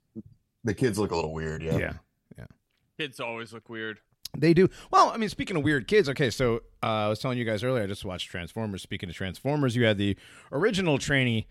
The kids look a little weird. Yeah, yeah. yeah. Kids always look weird. They do well. I mean, speaking of weird kids. Okay, so uh, I was telling you guys earlier. I just watched Transformers. Speaking of Transformers, you had the original tranny.